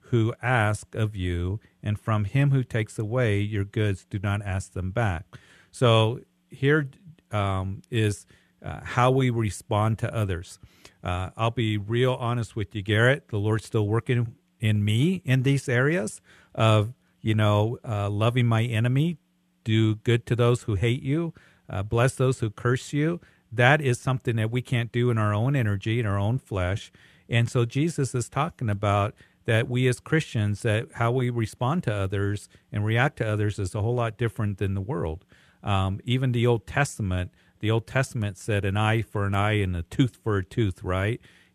who asks of you, and from him who takes away your goods, do not ask them back. so here um, is uh, how we respond to others. Uh, i'll be real honest with you, garrett. the lord's still working in me in these areas of, you know, uh, loving my enemy, do good to those who hate you. Uh, bless those who curse you that is something that we can't do in our own energy in our own flesh and so jesus is talking about that we as christians that how we respond to others and react to others is a whole lot different than the world um, even the old testament the old testament said an eye for an eye and a tooth for a tooth right